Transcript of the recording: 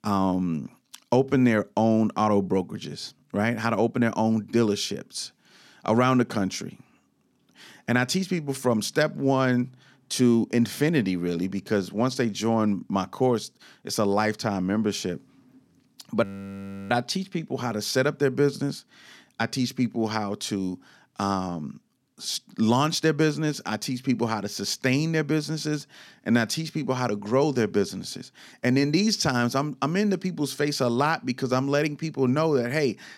open their own auto brokerages, right? How to open their own dealerships. Around the country. And I teach people from step one to infinity, really, because once they join my course, it's a lifetime membership. But I teach people how to set up their business. I teach people how to um, launch their business. I teach people how to sustain their businesses. And I teach people how to grow their businesses. And in these times, I'm, I'm in the people's face a lot because I'm letting people know that, hey,